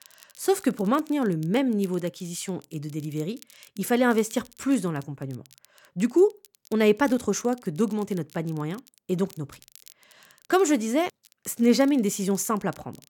Sauf que pour maintenir le même niveau d'acquisition et de delivery, il fallait investir plus dans l'accompagnement. Du coup, on n'avait pas d'autre choix que d'augmenter notre panier moyen et donc nos prix. Comme je disais, ce n'est jamais une décision simple à prendre,